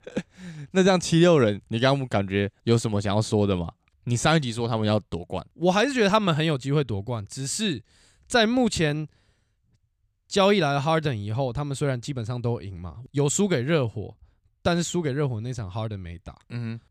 那这样七六人，你刚刚感觉有什么想要说的吗？你上一集说他们要夺冠、嗯，我还是觉得他们很有机会夺冠。只是在目前交易来了 Harden 以后，他们虽然基本上都赢嘛，有输给热火，但是输给热火那场 Harden 没打。嗯哼